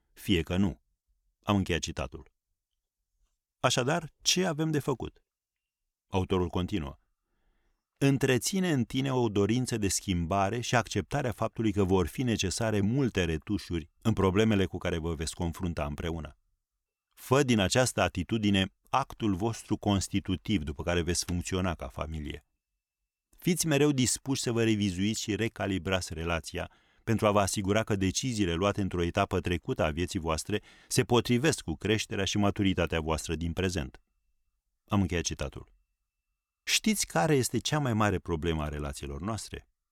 fie că nu. Am încheiat citatul. Așadar, ce avem de făcut? Autorul continuă. Întreține în tine o dorință de schimbare și acceptarea faptului că vor fi necesare multe retușuri în problemele cu care vă veți confrunta împreună. Fă din această atitudine actul vostru constitutiv după care veți funcționa ca familie. Fiți mereu dispuși să vă revizuiți și recalibrați relația pentru a vă asigura că deciziile luate într-o etapă trecută a vieții voastre se potrivesc cu creșterea și maturitatea voastră din prezent. Am încheiat citatul. Știți care este cea mai mare problemă a relațiilor noastre?